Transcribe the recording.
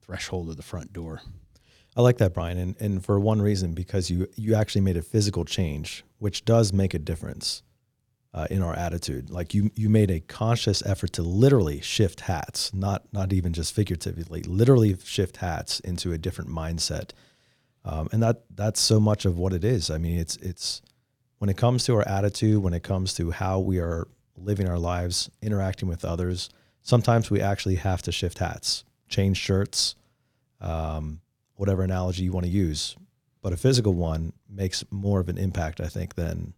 threshold of the front door. I like that, Brian. And, and for one reason because you you actually made a physical change, which does make a difference uh, in our attitude. Like you you made a conscious effort to literally shift hats, not not even just figuratively, literally shift hats into a different mindset. Um, and that that's so much of what it is I mean it's it's when it comes to our attitude when it comes to how we are living our lives interacting with others sometimes we actually have to shift hats change shirts um, whatever analogy you want to use but a physical one makes more of an impact I think than